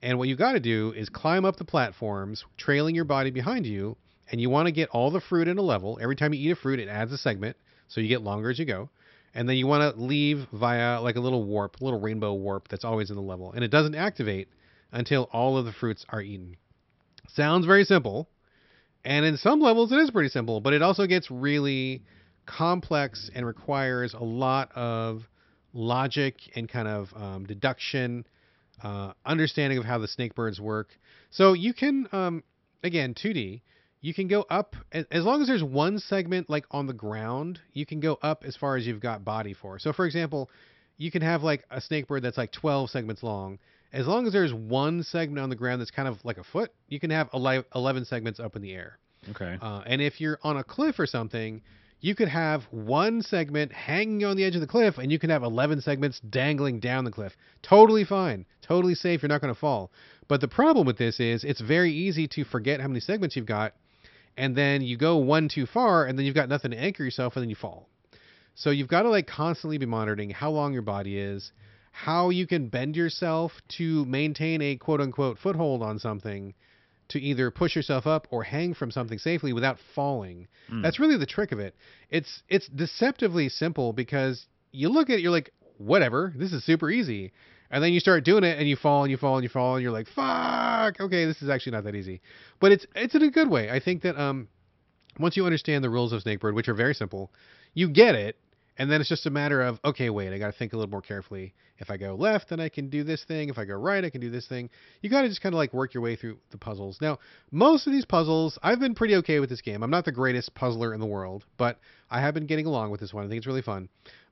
And what you've got to do is climb up the platforms, trailing your body behind you, and you want to get all the fruit in a level. Every time you eat a fruit, it adds a segment, so you get longer as you go. And then you want to leave via like a little warp, a little rainbow warp that's always in the level, and it doesn't activate until all of the fruits are eaten sounds very simple and in some levels it is pretty simple but it also gets really complex and requires a lot of logic and kind of um, deduction uh, understanding of how the snake birds work so you can um, again 2d you can go up as long as there's one segment like on the ground you can go up as far as you've got body for so for example you can have like a snake bird that's like 12 segments long as long as there's one segment on the ground that's kind of like a foot, you can have eleven segments up in the air. Okay. Uh, and if you're on a cliff or something, you could have one segment hanging on the edge of the cliff, and you can have eleven segments dangling down the cliff. Totally fine. Totally safe. You're not going to fall. But the problem with this is it's very easy to forget how many segments you've got, and then you go one too far, and then you've got nothing to anchor yourself, and then you fall. So you've got to like constantly be monitoring how long your body is. How you can bend yourself to maintain a quote unquote foothold on something to either push yourself up or hang from something safely without falling. Mm. That's really the trick of it. It's, it's deceptively simple because you look at it, you're like, whatever, this is super easy. And then you start doing it and you fall and you fall and you fall and you're like, fuck, okay, this is actually not that easy. But it's it's in a good way. I think that um, once you understand the rules of Snakebird, which are very simple, you get it. And then it's just a matter of okay, wait, I gotta think a little more carefully. If I go left, then I can do this thing. If I go right, I can do this thing. You gotta just kind of like work your way through the puzzles. Now, most of these puzzles, I've been pretty okay with this game. I'm not the greatest puzzler in the world, but I have been getting along with this one. I think it's really fun.